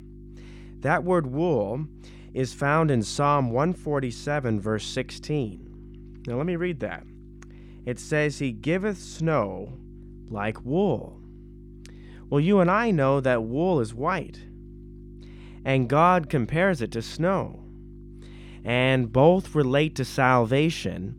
That word wool is found in Psalm 147, verse 16. Now, let me read that. It says, He giveth snow like wool. Well, you and I know that wool is white and god compares it to snow and both relate to salvation